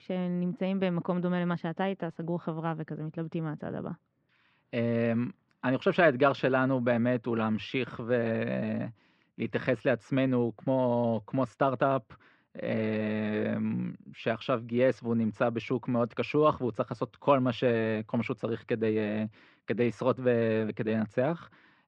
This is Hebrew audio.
שנמצאים במקום דומה למה שאתה היית, סגרו חברה וכזה מתלבטים מהצד מה הבא. אני חושב שהאתגר שלנו באמת הוא להמשיך ו... להתייחס לעצמנו כמו, כמו סטארט-אפ שעכשיו גייס והוא נמצא בשוק מאוד קשוח והוא צריך לעשות כל מה, ש, כל מה שהוא צריך כדי לשרוד וכדי לנצח,